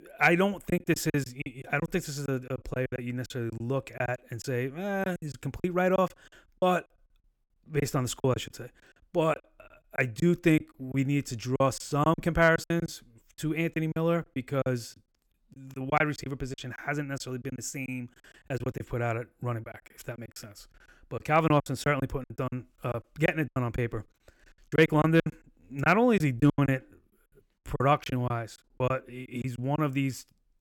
I don't think this is I don't think this is a, a player that you necessarily look at and say eh, he's a complete write off. But based on the school, I should say. But I do think we need to draw some comparisons to Anthony Miller because. The wide receiver position hasn't necessarily been the same as what they've put out at running back, if that makes sense. But Calvin Austin certainly putting it done, uh, getting it done on paper. Drake London, not only is he doing it production wise, but he's one of these